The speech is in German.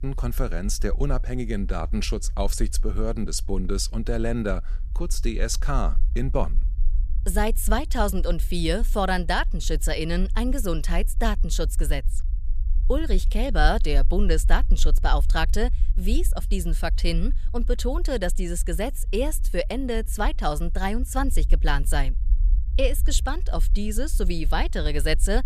Konferenz der unabhängigen Datenschutzaufsichtsbehörden des Bundes und der Länder, kurz DSK, in Bonn. Seit 2004 fordern DatenschützerInnen ein Gesundheitsdatenschutzgesetz. Ulrich Kälber, der Bundesdatenschutzbeauftragte, wies auf diesen Fakt hin und betonte, dass dieses Gesetz erst für Ende 2023 geplant sei. Er ist gespannt auf dieses sowie weitere Gesetze